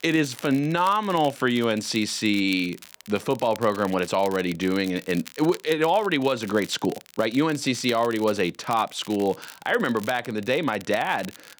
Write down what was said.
it is phenomenal for UNCC the football program, what it's already doing, and it, it already was a great school, right? UNCC already was a top school. I remember back in the day, my dad